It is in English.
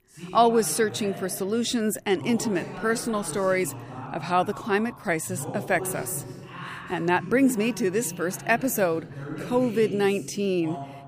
always searching for solutions and intimate personal stories of how the climate crisis affects us. And that brings me to this first episode COVID 19.